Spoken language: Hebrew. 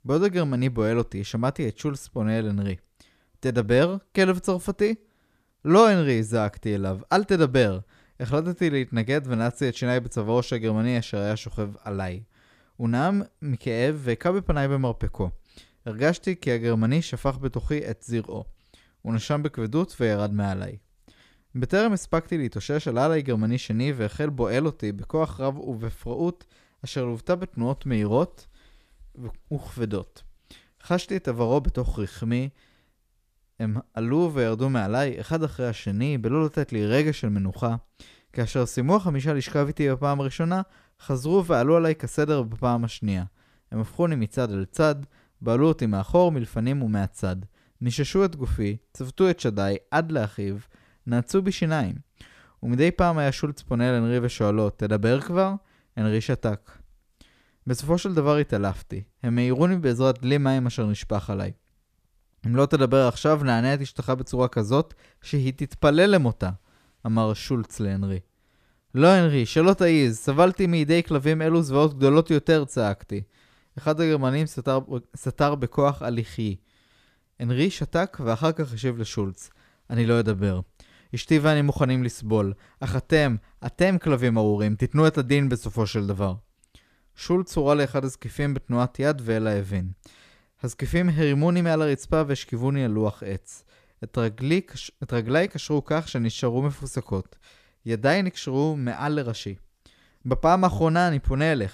בעוד הגרמני בועל אותי, שמעתי את שולס פונה אל הנרי. תדבר, כלב צרפתי? לא הנרי, זעקתי אליו, אל תדבר. החלטתי להתנגד ונעצתי את שיניי בצווארו של הגרמני אשר היה שוכב עליי. הוא נעם מכאב והכה בפניי במרפקו. הרגשתי כי הגרמני שפך בתוכי את זרעו. הוא נשם בכבדות וירד מעליי. בטרם הספקתי להתאושש על עליי גרמני שני והחל בועל אותי בכוח רב ובפרעות אשר היוותה בתנועות מהירות וכבדות. חשתי את עברו בתוך רחמי, הם עלו וירדו מעליי אחד אחרי השני בלא לתת לי רגע של מנוחה. כאשר סימוח החמישה לשכב איתי בפעם הראשונה חזרו ועלו עליי כסדר בפעם השנייה. הם הפכו לי מצד אל צד, בעלו אותי מאחור, מלפנים ומהצד. נששו את גופי, צוותו את שדיי עד לאחיו, נעצו בשיניים. ומדי פעם היה שולץ פונה אל הנרי ושואלו, תדבר כבר? הנרי שתק. בסופו של דבר התעלפתי. הם מהירו לי בעזרת דלי מים אשר נשפך עליי. אם לא תדבר עכשיו, נענה את אשתך בצורה כזאת שהיא תתפלל למותה. אמר שולץ להנרי. לא הנרי, שלא תעיז, סבלתי מידי כלבים אלו זוועות גדולות יותר, צעקתי. אחד הגרמנים סתר, סתר בכוח הליכי. הנרי שתק, ואחר כך השיב לשולץ. אני לא אדבר. אשתי ואני מוכנים לסבול, אך אתם, אתם כלבים ארורים, תיתנו את הדין בסופו של דבר. שולץ הורה לאחד הזקיפים בתנועת יד ואלה הבין. הזקיפים הרימוני מעל הרצפה והשכיבוני על לוח עץ. את רגליי רגלי קשרו כך שנשארו מפוסקות. ידיי נקשרו מעל לראשי. בפעם האחרונה אני פונה